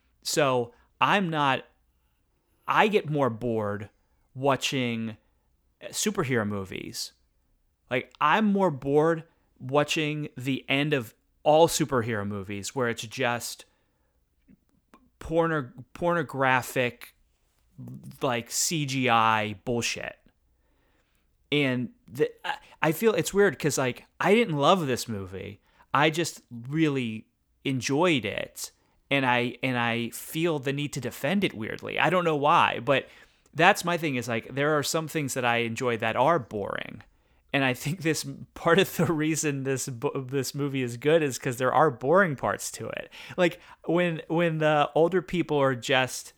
So I'm not, I get more bored. Watching superhero movies, like I'm more bored watching the end of all superhero movies where it's just porno, pornographic, like CGI bullshit. And the I, I feel it's weird because like I didn't love this movie, I just really enjoyed it, and I and I feel the need to defend it weirdly. I don't know why, but. That's my thing is like there are some things that I enjoy that are boring. and I think this part of the reason this this movie is good is because there are boring parts to it. like when when the older people are just